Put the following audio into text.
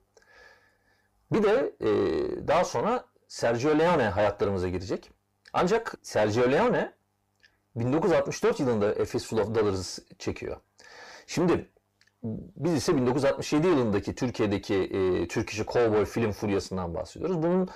Bir de e, daha sonra... Sergio Leone hayatlarımıza girecek. Ancak Sergio Leone 1964 yılında A Fistful of Dollars çekiyor. Şimdi biz ise 1967 yılındaki Türkiye'deki işi e, Cowboy film furyasından bahsediyoruz. Bunun